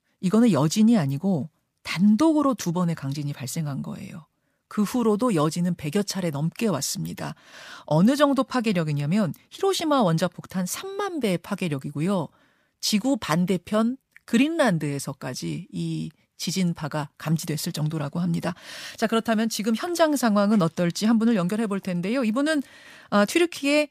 이거는 여진이 아니고 단독으로 두 번의 강진이 발생한 거예요. 그 후로도 여진은 100여 차례 넘게 왔습니다. 어느 정도 파괴력이냐면 히로시마 원자폭탄 3만 배의 파괴력이고요. 지구 반대편 그린란드에서까지 이 지진파가 감지됐을 정도라고 합니다. 자 그렇다면 지금 현장 상황은 어떨지 한 분을 연결해 볼 텐데요. 이분은 튀르키의 아,